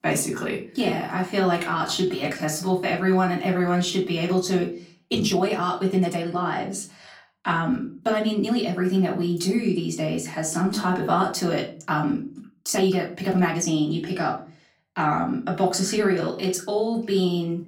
Basically, yeah, I feel like art should be accessible for everyone, and everyone should be able to enjoy art within their daily lives. Um, but I mean, nearly everything that we do these days has some type of art to it. Um, say you get pick up a magazine, you pick up um, a box of cereal; it's all been